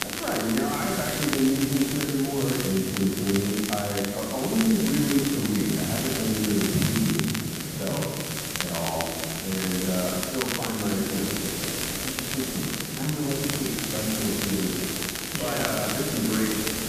right and, you know i've actually been using twitter more in 2020 i only really to read i haven't been really tweeting myself mm-hmm. at all and uh, i still find my you know just like i should tweet something i was like i don't know what to tweet so i just don't tweet anything yeah. but uh, there's some great